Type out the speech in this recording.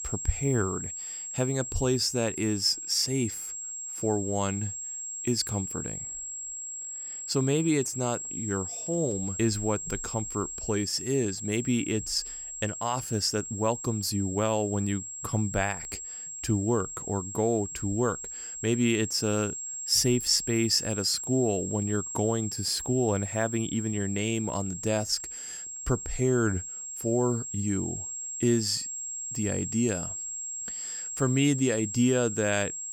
prepared having a place that is safe for one is comforting so maybe it's not your home is what the comfort place is maybe it's an office that welcomes you well when you come back to work or go to work maybe it's a safe space at a school when you're going to school and having even your name on the desk prepared for you is the idea. For me, the idea that